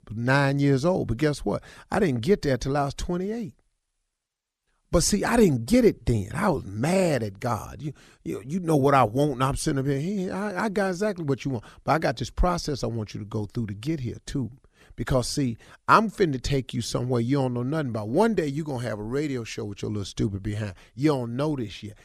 nine years old. But guess what? I didn't get there till I was twenty eight. But see, I didn't get it then. I was mad at God. You, you, you know what I want, and I'm sitting up here. Hey, I, I got exactly what you want. But I got this process I want you to go through to get here too. Because see, I'm finna take you somewhere you don't know nothing about. One day you're gonna have a radio show with your little stupid behind. You don't know this yet.